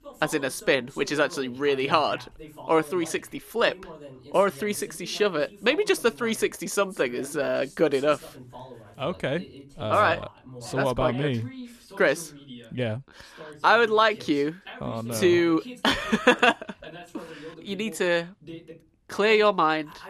as in a spin, which is actually really hard, or a three sixty flip, or a three sixty shove it. Maybe just a three sixty something is uh, good enough. Okay. Uh, All right. So what about me, good. Chris. Yeah, I would like you oh, no. to. you need to clear your mind,